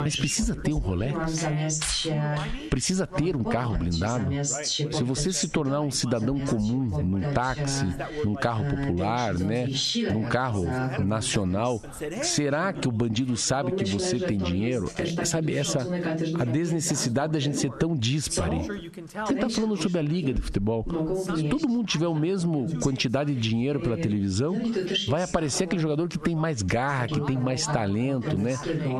Mas precisa ter um Rolex? Precisa ter um carro blindado? Se você se tornar um cidadão comum, num táxi, num carro popular, né, num carro nacional, será que o bandido sabe que você tem dinheiro? É, sabe essa a desnecessidade da de gente ser tão díspare. Quem está falando sobre a liga de futebol? Se todo mundo tiver o mesmo quantidade de dinheiro pela televisão, vai aparecer aquele jogador que tem mais garra, que tem mais talento, né?